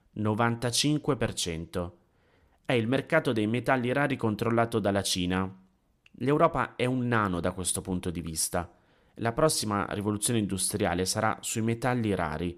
95%. È il mercato dei metalli rari controllato dalla Cina. L'Europa è un nano da questo punto di vista. La prossima rivoluzione industriale sarà sui metalli rari